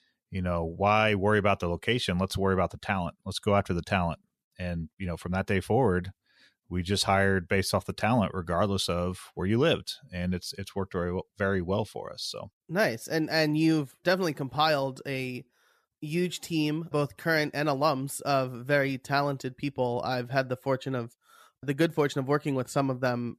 you know why worry about the location let's worry about the talent let's go after the talent and you know from that day forward we just hired based off the talent regardless of where you lived and it's it's worked very well, very well for us so nice and and you've definitely compiled a huge team both current and alums of very talented people i've had the fortune of the good fortune of working with some of them